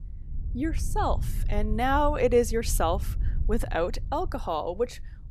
yourself and now it is yourself without alcohol which